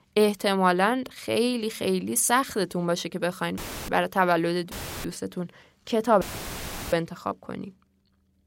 احتمالا خیلی خیلی سختتون باشه که بخواین برای تولد دوستتون کتاب انتخاب کنید.